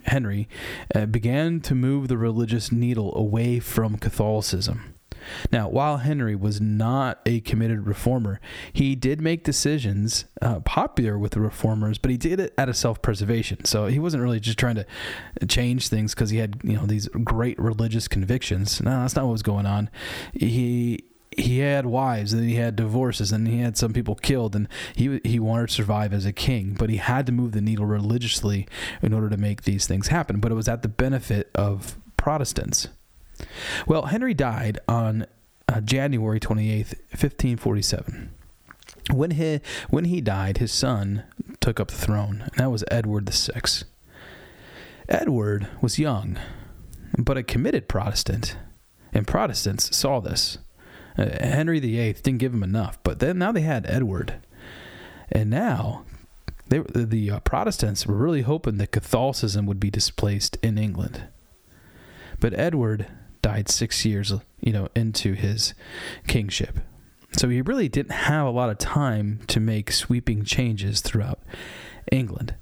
henry began to move the religious needle away from catholicism now while henry was not a committed reformer he did make decisions uh, popular with the reformers but he did it out of self-preservation so he wasn't really just trying to change things cuz he had you know these great religious convictions no that's not what was going on he he had wives, and he had divorces, and he had some people killed, and he he wanted to survive as a king, but he had to move the needle religiously in order to make these things happen. But it was at the benefit of Protestants. Well, Henry died on uh, January twenty eighth, fifteen forty seven. When he when he died, his son took up the throne, and that was Edward the sixth. Edward was young, but a committed Protestant, and Protestants saw this. Henry VIII didn't give him enough but then now they had Edward and now the the Protestants were really hoping that Catholicism would be displaced in England but Edward died 6 years you know into his kingship so he really didn't have a lot of time to make sweeping changes throughout England